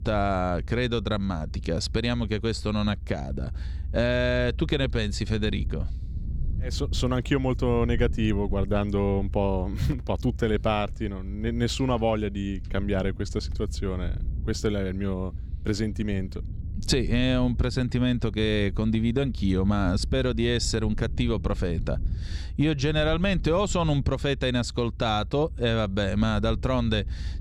credo, drammatica. Speriamo che questo non accada. Eh, tu che ne pensi, Federico? Eh, so- sono anch'io molto negativo, guardando un po', un po tutte le parti, no? N- nessuna voglia di cambiare questa situazione, questo è il mio presentimento. Sì, è un presentimento che condivido anch'io, ma spero di essere un cattivo profeta. Io generalmente o sono un profeta inascoltato, e eh vabbè, ma d'altronde